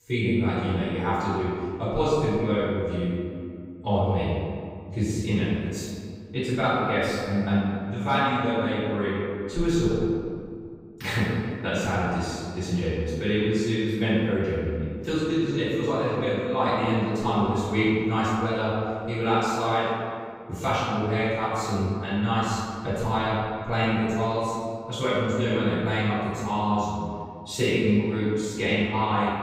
feeling like you know you have to do a positive, glowing review on me, because you know it's it's about the guests and, and the value that they bring to us all. that sounded dis disingenuous, but it was it was meant very genuinely. Feels good, doesn't it? Feels like there's a bit of light at the end of the tunnel this week with the nice weather, people outside, with fashionable haircuts and, and nice attire playing guitars that's what everyone was doing when they were playing our guitars and sitting in groups getting high